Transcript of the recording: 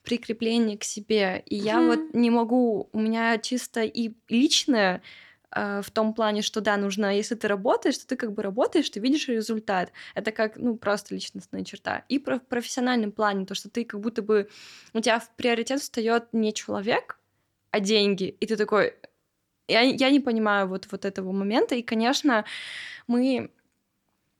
прикрепление к себе. И mm-hmm. я вот не могу: у меня чисто и личное э, в том плане, что да, нужно, если ты работаешь, то ты как бы работаешь, ты видишь результат. Это как ну просто личностная черта. И про- в профессиональном плане, то, что ты как будто бы у тебя в приоритет встает не человек, а деньги. И ты такой. Я не понимаю вот, вот этого момента. И, конечно, мы